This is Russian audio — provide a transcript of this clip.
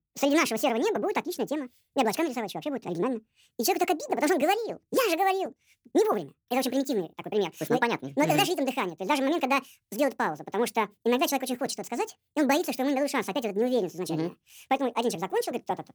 Среди нашего серого неба будет отличная тема. И облачка нарисовать что вообще будет оригинально. И человеку так обидно, потому что он говорил. Я же говорил. Не вовремя. Это очень примитивный такой пример. Есть, ну он но, он понятный. Но это hmm. даже ритм дыхания. То есть даже момент, когда сделать паузу. Потому что иногда человек очень хочет что-то сказать, и он боится, что ему не дадут шанс. Опять вот этот неуверенность изначально. Hmm. Поэтому один человек закончил, говорит, то, то,